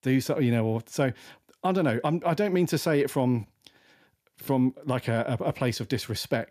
do something, you know. Or so I don't know. I'm, I don't mean to say it from from like a, a place of